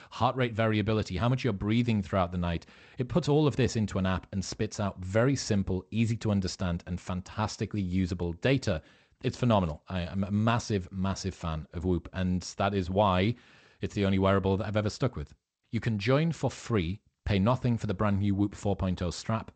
heart rate variability, how much you're breathing throughout the night. It puts all of this into an app and spits out very simple, easy to understand, and fantastic fantastically usable data. it's phenomenal. i am a massive, massive fan of whoop and that is why it's the only wearable that i've ever stuck with. you can join for free, pay nothing for the brand new whoop 4.0 strap